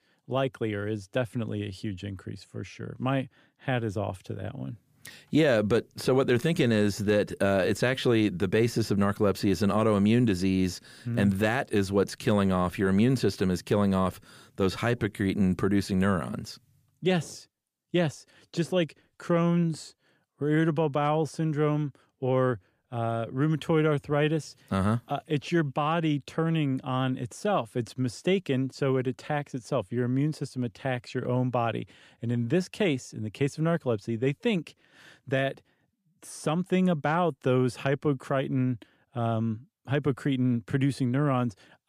likelier is definitely a huge increase for sure. My hat is off to that one. Yeah, but so what they're thinking is that uh, it's actually the basis of narcolepsy is an autoimmune disease, mm-hmm. and that is what's killing off – your immune system is killing off those hypocretin-producing neurons. Yes, yes. Just like Crohn's or irritable bowel syndrome or – uh, rheumatoid arthritis uh-huh. uh, it's your body turning on itself it's mistaken so it attacks itself your immune system attacks your own body and in this case in the case of narcolepsy they think that something about those um, hypocretin producing neurons